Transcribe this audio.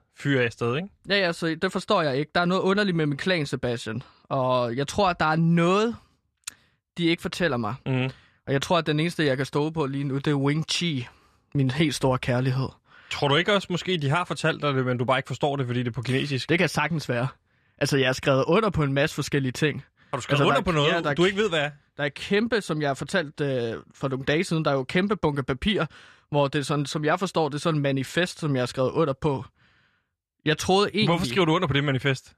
fyre af sted, ikke? Ja, ja så det forstår jeg ikke. Der er noget underligt med min klan, Sebastian. Og jeg tror, at der er noget, de ikke fortæller mig. Mm. Og jeg tror, at det eneste, jeg kan stå på lige nu, det er Wing Chi, min helt store kærlighed. Tror du ikke også, måske de har fortalt dig det, men du bare ikke forstår det, fordi det er på kinesisk? Det kan sagtens være. Altså, jeg har skrevet under på en masse forskellige ting. Har du skrevet altså, under der på noget, ja, der du k- ikke ved, hvad Der er kæmpe, som jeg har fortalt uh, for nogle dage siden, der er jo kæmpe bunker papir, hvor det er sådan, som jeg forstår, det er sådan en manifest, som jeg har skrevet under på. Jeg egentlig... Hvorfor skriver du under på det manifest?